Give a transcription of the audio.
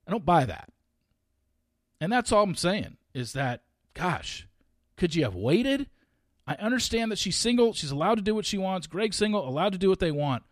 I don't buy that. And that's all I'm saying is that gosh, could you have waited? I understand that she's single, she's allowed to do what she wants, Greg's single, allowed to do what they want.